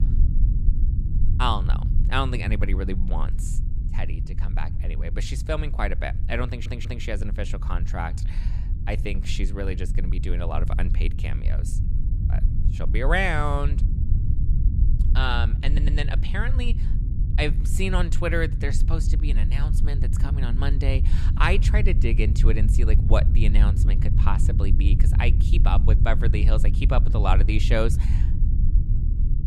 I don't know I don't think anybody really wants. Teddy to come back anyway, but she's filming quite a bit. I don't think she has an official contract. I think she's really just going to be doing a lot of unpaid cameos, but she'll be around. Um, and then apparently, I've seen on Twitter that there's supposed to be an announcement that's coming on Monday. I try to dig into it and see like what the announcement could possibly be because I keep up with Beverly Hills. I keep up with a lot of these shows.